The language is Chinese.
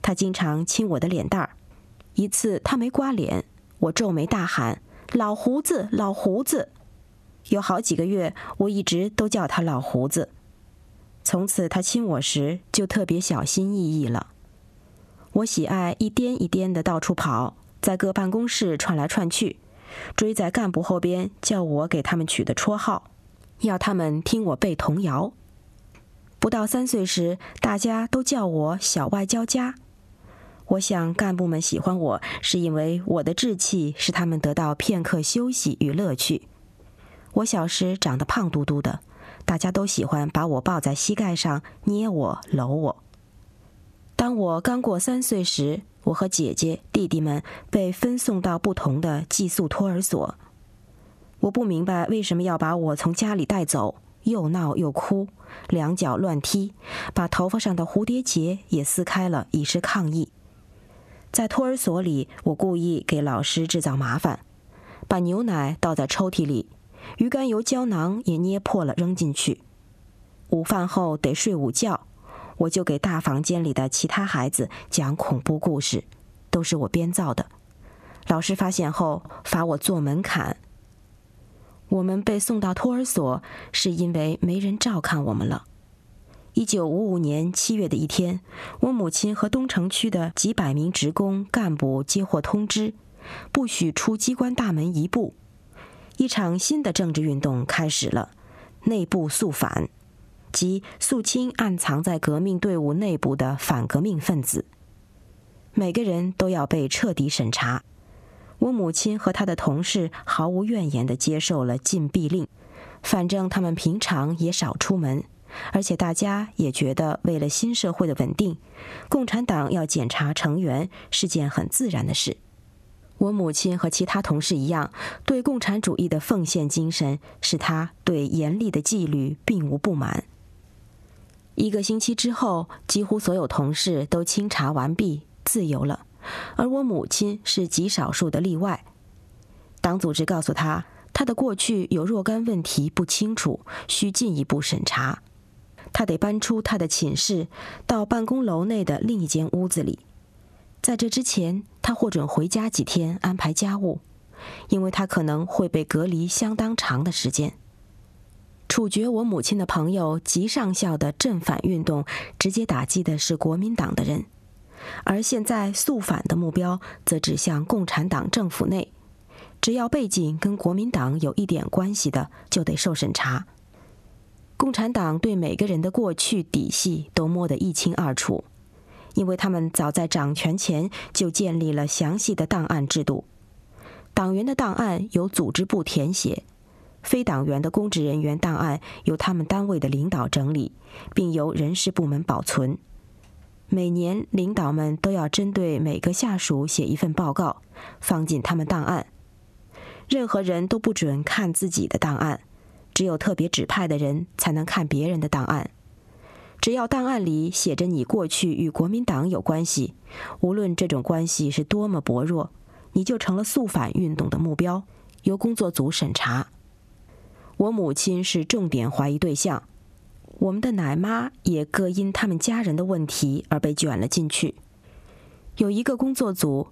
他经常亲我的脸蛋儿，一次他没刮脸，我皱眉大喊：“老胡子，老胡子！”有好几个月，我一直都叫他老胡子。从此，他亲我时就特别小心翼翼了。我喜爱一颠一颠的到处跑，在各办公室串来串去，追在干部后边，叫我给他们取的绰号，要他们听我背童谣。不到三岁时，大家都叫我小外交家。我想，干部们喜欢我，是因为我的志气使他们得到片刻休息与乐趣。我小时长得胖嘟嘟的，大家都喜欢把我抱在膝盖上捏我搂我。当我刚过三岁时，我和姐姐、弟弟们被分送到不同的寄宿托儿所。我不明白为什么要把我从家里带走，又闹又哭，两脚乱踢，把头发上的蝴蝶结也撕开了以示抗议。在托儿所里，我故意给老师制造麻烦，把牛奶倒在抽屉里。鱼肝油胶囊也捏破了，扔进去。午饭后得睡午觉，我就给大房间里的其他孩子讲恐怖故事，都是我编造的。老师发现后罚我做门槛。我们被送到托儿所，是因为没人照看我们了。一九五五年七月的一天，我母亲和东城区的几百名职工干部接获通知，不许出机关大门一步。一场新的政治运动开始了，内部肃反，即肃清暗藏在革命队伍内部的反革命分子。每个人都要被彻底审查。我母亲和他的同事毫无怨言的接受了禁闭令，反正他们平常也少出门，而且大家也觉得为了新社会的稳定，共产党要检查成员是件很自然的事。我母亲和其他同事一样，对共产主义的奉献精神，使他对严厉的纪律并无不满。一个星期之后，几乎所有同事都清查完毕，自由了，而我母亲是极少数的例外。党组织告诉她，她的过去有若干问题不清楚，需进一步审查。她得搬出她的寝室，到办公楼内的另一间屋子里。在这之前。他获准回家几天安排家务，因为他可能会被隔离相当长的时间。处决我母亲的朋友及上校的正反运动，直接打击的是国民党的人，而现在肃反的目标则指向共产党政府内，只要背景跟国民党有一点关系的，就得受审查。共产党对每个人的过去底细都摸得一清二楚。因为他们早在掌权前就建立了详细的档案制度，党员的档案由组织部填写，非党员的公职人员档案由他们单位的领导整理，并由人事部门保存。每年领导们都要针对每个下属写一份报告，放进他们档案。任何人都不准看自己的档案，只有特别指派的人才能看别人的档案。只要档案里写着你过去与国民党有关系，无论这种关系是多么薄弱，你就成了肃反运动的目标，由工作组审查。我母亲是重点怀疑对象，我们的奶妈也各因他们家人的问题而被卷了进去。有一个工作组